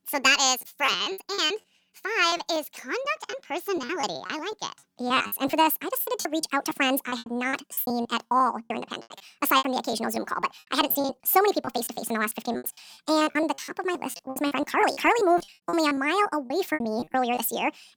So that is friends. And five is conduct and personality. I like it. Yes. And for this, I decided to reach out to friends I had not seen at all during the pandemic, aside from the occasional Zoom call, but I hadn't seen so many people face to face in the last 15 months. And on the top of my list was my friend Carly. Carly moved. Only a mile away from me earlier this year.